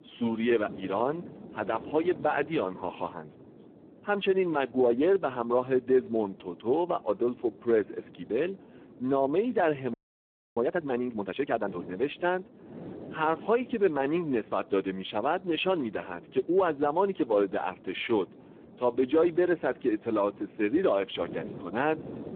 سوریه و ایران هدفهای بعدی آنها خواهند بود. همچنین مگوایر به همراه دزموند توتو و آدولفو پرز اسکیبل نامهای در حمایت از منینگ منتشر کردند و نوشتند حرفهایی که به منینگ نسبت داده می شود نشان می دهد که او از زمانی که وارد ارتش شد تا به جای برسد که اطلاعات سری را افشاگری کند